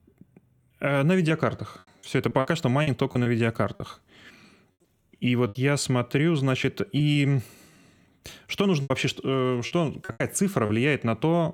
На видеокартах. Все это пока что майнинг только на видеокартах. И вот я смотрю, значит, и что нужно вообще, что, какая цифра влияет на то,